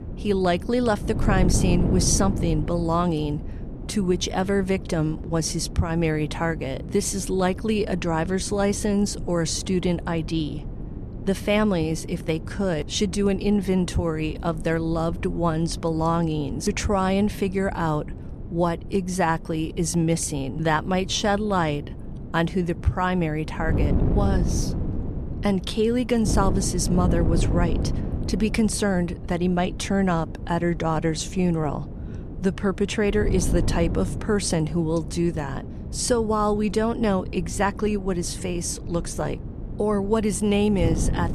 He likely left the crime scene with something belonging. To whichever victim was his primary target. This is likely a driver's license or a student ID. The families, if they could, should do an inventory of their loved one's belongings to try and figure out what exactly is missing. That might shed light on who the primary target was. And Kaylee Gonzalez's mother was right to be concerned that he might turn up at her daughter's funeral. The perpetrator is the type of person who will do that. So, while we don't know exactly what his face looks like or what his name is at